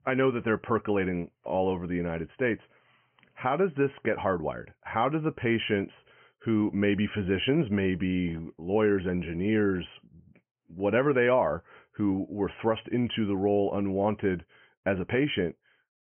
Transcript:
I know that they're percolating all over the United States, how does this get hardwired? How do the patients? who may be physicians, maybe lawyers, engineers, whatever they are, who were thrust into the role unwanted as a patient,